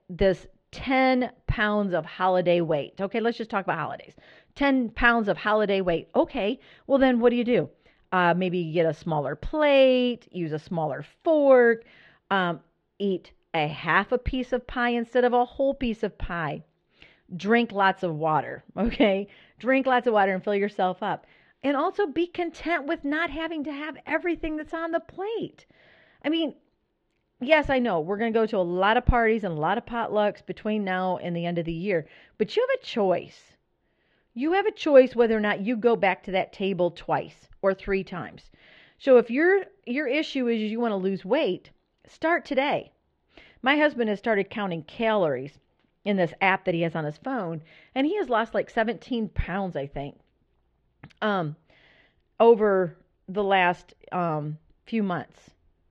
this 10 pounds of holiday weight. Okay, let's just talk about holidays. 10 pounds of holiday weight. Okay, well, then what do you do? Uh, maybe get a smaller plate, use a smaller fork, um, eat a half a piece of pie instead of a whole piece of pie. Drink lots of water, okay? Drink lots of water and fill yourself up. And also be content with not having to have everything that's on the plate. I mean, yes, I know we're going to go to a lot of parties and a lot of potlucks between now and the end of the year, but you have a choice. You have a choice whether or not you go back to that table twice or three times. So if your your issue is you want to lose weight, start today. My husband has started counting calories in this app that he has on his phone, and he has lost like seventeen pounds, I think, um, over the last um, few months,